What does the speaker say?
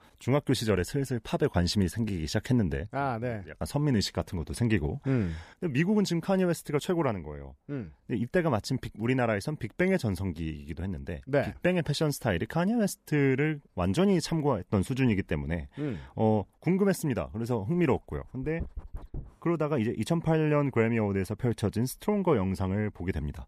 중학교 시절에 슬슬 팝에 관심이 생기기 시작했는데 아, 네. 약간 선민의식 같은 것도 생기고. 음. 근데 미국은 지금 카니어 웨스트가 최고라는 거예요. 음. 근데 이때가 마침 빅, 우리나라에선 빅뱅의 전성기이기도 했는데 네. 빅뱅의 패션 스타일이 카니어 웨스트를 완전히 참고했던 수준이기 때문에 음. 어 궁금했습니다. 그래서 흥미로웠고요. 근데 그런데. 그러다가 이제 2008년 그래미 어워드에서 펼쳐진 스트롱거 영상을 보게 됩니다.